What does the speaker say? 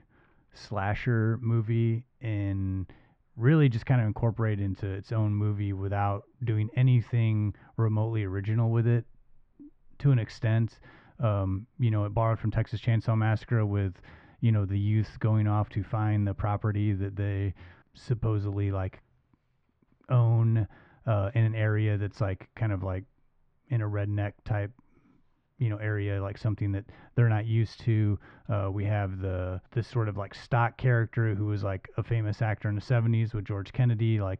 slasher movie in. Really, just kind of incorporate into its own movie without doing anything remotely original with it. To an extent, um, you know, it borrowed from Texas Chainsaw Massacre with, you know, the youth going off to find the property that they supposedly like own uh, in an area that's like kind of like in a redneck type you know area like something that they're not used to uh, we have the this sort of like stock character who was like a famous actor in the 70s with george kennedy